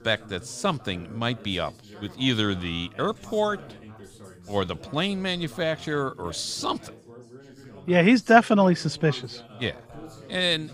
that something might be up with either the airport or the plane manufacturer or something. Yeah, he's definitely suspicious. Yeah. And